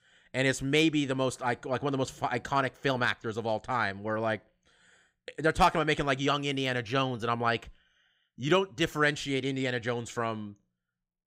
and it's maybe the most like one of the most iconic film actors of all time where like they're talking about making like young indiana jones and i'm like you don't differentiate indiana jones from